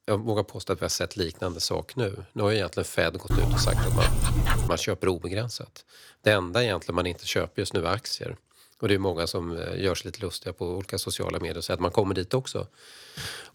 jag vågar påstå att vi har sett liknande sak nu. Nu har ju egentligen Fed gått ut och sagt att man man köper obegränsat. Det enda egentligen man inte köper just nu är aktier. Och det är många som gör sig lite lustiga på olika sociala medier så att man kommer dit också.